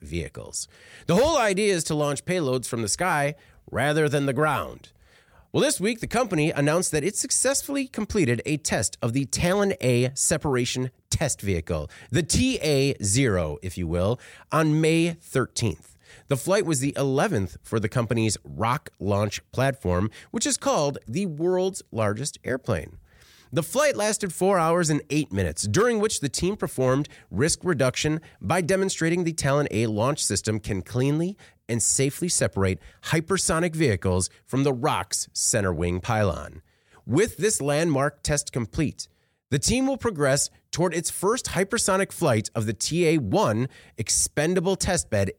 vehicles. The whole idea is to launch payloads from the sky rather than the ground. Well, this week the company announced that it successfully completed a test of the Talon A separation test vehicle, the TA0 if you will, on May 13th. The flight was the 11th for the company's rock launch platform, which is called the world's largest airplane. The flight lasted 4 hours and 8 minutes, during which the team performed risk reduction by demonstrating the Talon A launch system can cleanly and safely separate hypersonic vehicles from the ROC's center wing pylon. With this landmark test complete, the team will progress toward its first hypersonic flight of the TA 1 expendable testbed